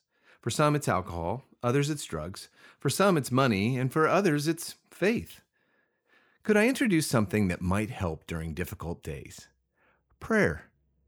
For some, it's alcohol, others, it's drugs, for some, it's money, and for others, it's faith. Could I introduce something that might help during difficult days? Prayer.